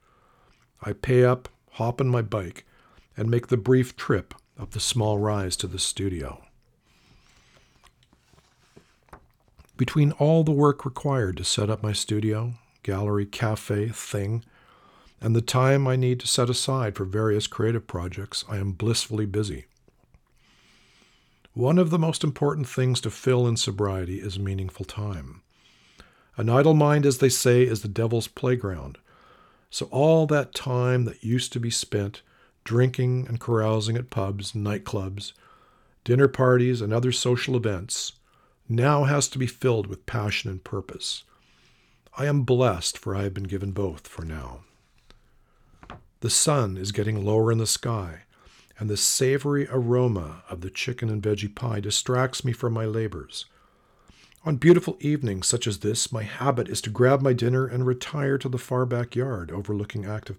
I pay up, hop on my bike, and make the brief trip up the small rise to the studio. Between all the work required to set up my studio, gallery, cafe, thing, and the time I need to set aside for various creative projects, I am blissfully busy. One of the most important things to fill in sobriety is meaningful time. An idle mind, as they say, is the devil's playground. So all that time that used to be spent drinking and carousing at pubs, nightclubs, dinner parties, and other social events now has to be filled with passion and purpose. I am blessed, for I have been given both for now. The sun is getting lower in the sky and the savory aroma of the chicken and veggie pie distracts me from my labors on beautiful evenings such as this my habit is to grab my dinner and retire to the far back yard overlooking